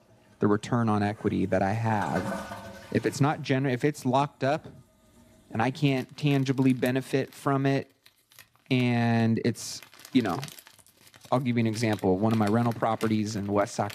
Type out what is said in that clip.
the return on equity that I have. If it's not general, if it's locked up and I can't tangibly benefit from it, and it's, you know, I'll give you an example. One of my rental properties in West